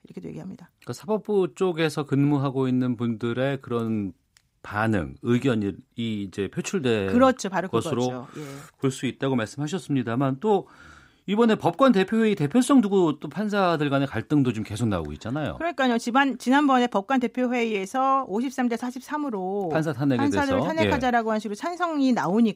이렇게도 얘기합니다. 그러니까 사법부 쪽에서 근무하고 있는 분들의 그런 반응, 의견이 이제 표출된 그렇죠, 바로 그것으로 예. 볼수 있다고 말씀하셨습니다만 또. 이번에 법관 대표회의 대표성 두고 또 판사들 간의 갈등도 좀 계속 나오고 있잖아요 그러니까요 지반, 지난번에 법관 대표회의에서 (53대43으로) 판사들을 탄핵하자라고 한식으로 찬성이